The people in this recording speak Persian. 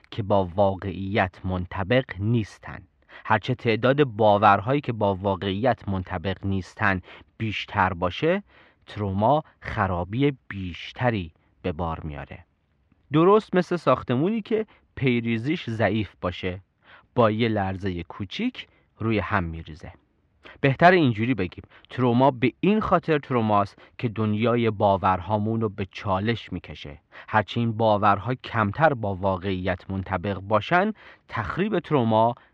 که با واقعیت منطبق نیستند. هرچه تعداد باورهایی که با واقعیت منطبق نیستن بیشتر باشه تروما خرابی بیشتری به بار میاره درست مثل ساختمونی که پیریزیش ضعیف باشه با یه لرزه کوچیک روی هم میریزه بهتر اینجوری بگیم تروما به این خاطر تروماست که دنیای باورهامون رو به چالش میکشه هرچین باورها کمتر با واقعیت منطبق باشن تخریب تروما